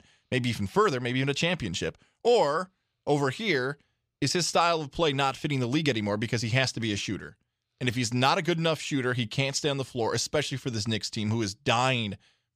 maybe even further, maybe even a championship? Or over here, is his style of play not fitting the league anymore because he has to be a shooter? And if he's not a good enough shooter, he can't stay on the floor, especially for this Knicks team who is dying